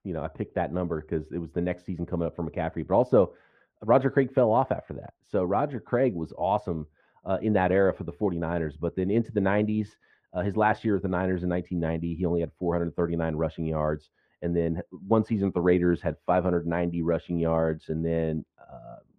you know i picked that number because it was the next season coming up for mccaffrey but also roger craig fell off after that so roger craig was awesome uh in that era for the 49ers but then into the 90s uh, his last year with the niners in 1990 he only had 439 rushing yards and then one season with the raiders had 590 rushing yards and then